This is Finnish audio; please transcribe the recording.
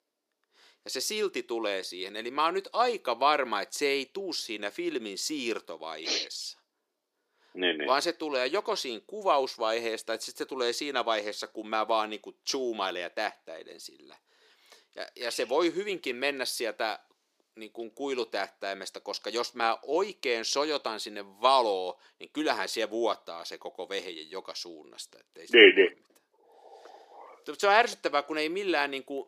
Ja se silti tulee siihen. Eli mä oon nyt aika varma, että se ei tuu siinä filmin siirtovaiheessa. Ne, vaan ne. se tulee joko siinä kuvausvaiheesta, että sitten se tulee siinä vaiheessa, kun mä vaan niin zoomaile ja tähtäilen sillä. Ja, ja se voi hyvinkin mennä sieltä niin kuilutähtäimestä, koska jos mä oikein sojotan sinne valoon, niin kyllähän se vuottaa se koko vehen joka suunnasta. Niin, niin. Se on ärsyttävää, kun ei millään niin kuin,